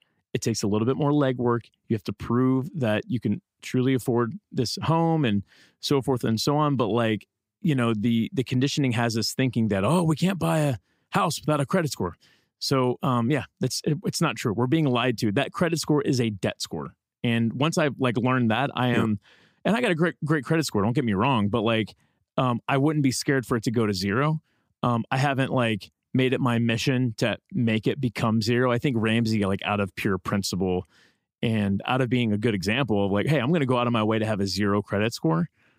It takes a little bit more legwork. You have to prove that you can truly afford this home and so forth and so on, but like you know the the conditioning has us thinking that oh, we can't buy a house without a credit score. So um yeah, that's it, it's not true. We're being lied to. That credit score is a debt score. And once I've like learned that, I am yeah. and I got a great great credit score, don't get me wrong, but like um, I wouldn't be scared for it to go to zero. Um, I haven't like made it my mission to make it become zero. I think Ramsey like out of pure principle and out of being a good example of like, hey, I'm going to go out of my way to have a zero credit score.